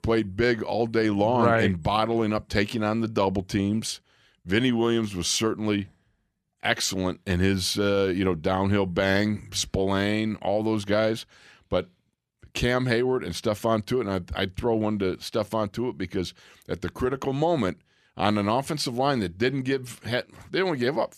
played big all day long in right. bottling up taking on the double teams vinny williams was certainly excellent in his uh, you know downhill bang Spillane, all those guys Cam Hayward and stuff onto and I'd, I'd throw one to stuff onto because at the critical moment on an offensive line that didn't give, had, they only gave up